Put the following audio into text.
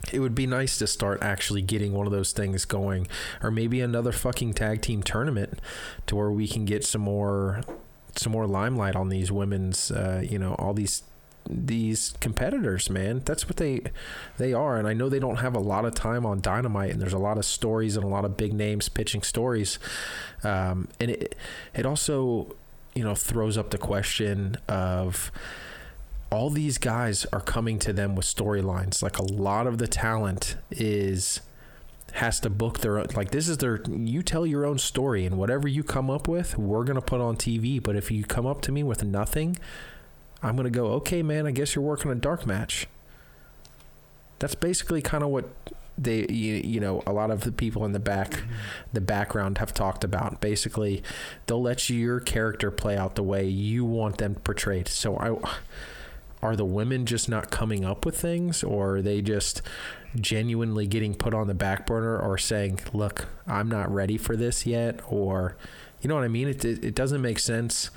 it would be nice to start actually getting one of those things going or maybe another fucking tag team tournament to where we can get some more some more limelight on these women's uh, you know all these these competitors man that's what they they are and i know they don't have a lot of time on dynamite and there's a lot of stories and a lot of big names pitching stories um, and it it also you know throws up the question of all these guys are coming to them with storylines. Like a lot of the talent is, has to book their own. Like this is their, you tell your own story and whatever you come up with, we're going to put on TV. But if you come up to me with nothing, I'm going to go, okay, man, I guess you're working a dark match. That's basically kind of what they, you, you know, a lot of the people in the back, the background have talked about. Basically, they'll let your character play out the way you want them portrayed. So I, are the women just not coming up with things or are they just genuinely getting put on the back burner or saying, look, I'm not ready for this yet? Or you know what I mean? It, it doesn't make sense,